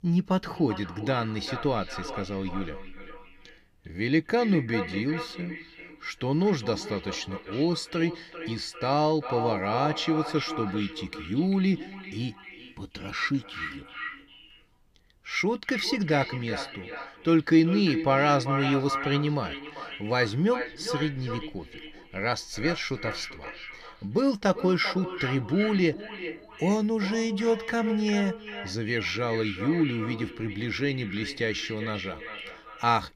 не подходит к данной ситуации?» — сказал Юля. Великан убедился, что нож достаточно острый и стал поворачиваться, чтобы идти к Юле и потрошить ее. Шутка всегда к месту, только иные по-разному ее воспринимают. Возьмем средневековье, расцвет шутовства. Был такой шут трибули, он уже идет ко мне, завизжала Юля, увидев приближение блестящего ножа. «Ах,